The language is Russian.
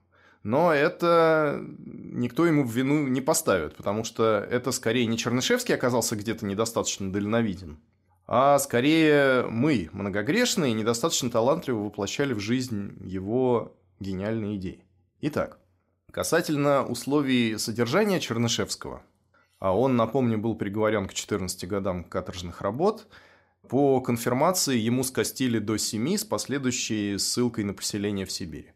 но это никто ему в вину не поставит, потому что это, скорее, не Чернышевский оказался где-то недостаточно дальновиден, а, скорее, мы, многогрешные, недостаточно талантливо воплощали в жизнь его гениальные идеи. Итак, Касательно условий содержания Чернышевского, а он, напомню, был приговорен к 14 годам каторжных работ, по конфирмации ему скостили до 7 с последующей ссылкой на поселение в Сибири.